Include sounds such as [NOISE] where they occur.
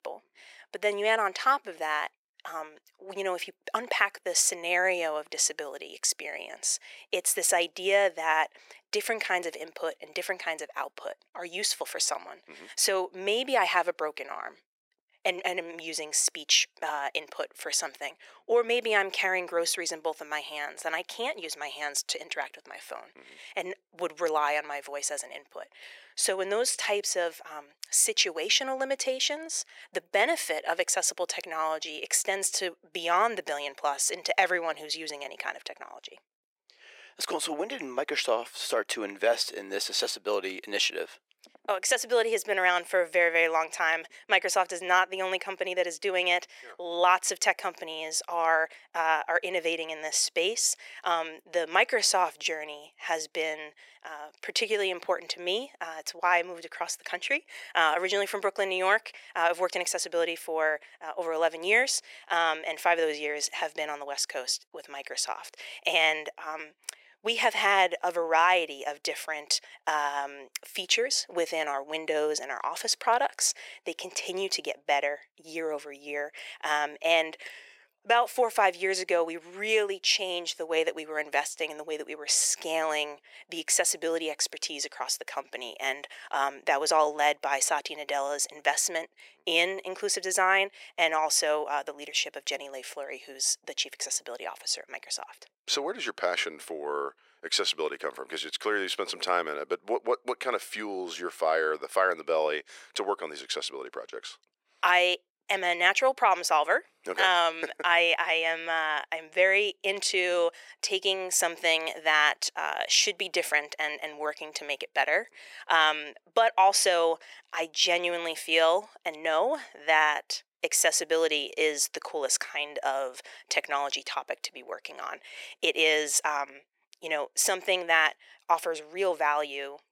But then you add on top of that, um, you know, if you unpack the scenario of disability experience, it's this idea that different kinds of input and different kinds of output are useful for someone. Mm-hmm. So maybe I have a broken arm and and I'm using speech uh, input for something, or maybe I'm carrying groceries in both of my hands, and I can't use my hands to interact with my phone mm-hmm. and would rely on my voice as an input so in those types of um, situational limitations the benefit of accessible technology extends to beyond the billion plus into everyone who's using any kind of technology that's cool so when did microsoft start to invest in this accessibility initiative Oh, accessibility has been around for a very, very long time. Microsoft is not the only company that is doing it. Yeah. Lots of tech companies are uh, are innovating in this space. Um, the Microsoft journey has been uh, particularly important to me. Uh, it's why I moved across the country, uh, originally from Brooklyn, New York. Uh, I've worked in accessibility for uh, over 11 years, um, and five of those years have been on the West Coast with Microsoft. And um, we have had a variety of different um, features within our Windows and our Office products. They continue to get better year over year, um, and. About four or five years ago, we really changed the way that we were investing and the way that we were scaling the accessibility expertise across the company, and um, that was all led by Satya Nadella's investment in inclusive design, and also uh, the leadership of Jenny Lay Flurry, who's the Chief Accessibility Officer at Microsoft. So, where does your passion for accessibility come from? Because it's clear you spent some time in it, but what what what kind of fuels your fire, the fire in the belly, to work on these accessibility projects? I. Am a natural problem solver. Okay. [LAUGHS] um, I, I am. Uh, I'm very into taking something that uh, should be different and and working to make it better. Um, but also, I genuinely feel and know that accessibility is the coolest kind of technology topic to be working on. It is, um, you know, something that offers real value